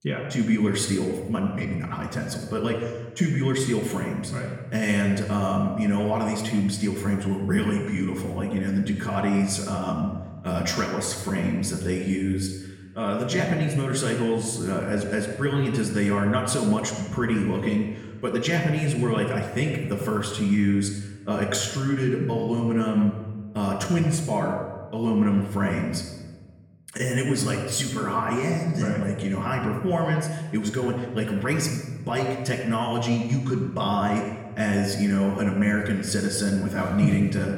yeah. tubular steel maybe not high tensile but like tubular steel frames Right. and um you know a lot of these tube steel frames were really beautiful like you know the ducatis um uh, trellis frames that they used. Uh, the Japanese motorcycles, uh, as as brilliant as they are, not so much pretty looking. But the Japanese were like I think the first to use uh, extruded aluminum uh, twin spar aluminum frames and it was like super high end and right. like you know high performance it was going like race bike technology you could buy as you know an american citizen without needing to